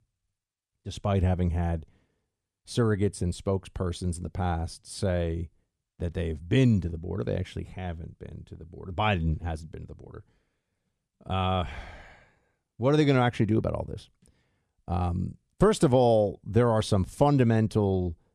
despite having had surrogates and spokespersons in the past say that they've been to the border. They actually haven't been to the border. Biden hasn't been to the border. Uh, what are they going to actually do about all this? Um, first of all, there are some fundamental